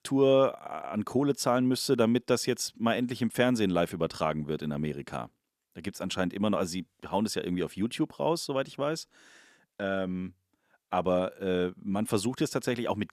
an Kohle zahlen müsste, damit das jetzt mal endlich im Fernsehen live übertragen wird in Amerika. Da gibt es anscheinend immer noch, also sie hauen es ja irgendwie auf YouTube raus, soweit ich weiß. Ähm aber äh, man versucht es tatsächlich auch mit